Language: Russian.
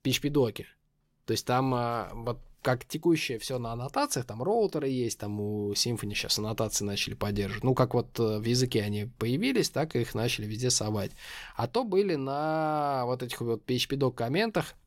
PHP-доке. То есть там вот как текущее все на аннотациях, там роутеры есть, там у Symfony сейчас аннотации начали поддерживать. Ну, как вот в языке они появились, так их начали везде совать. А то были на вот этих вот PHP-док комментах,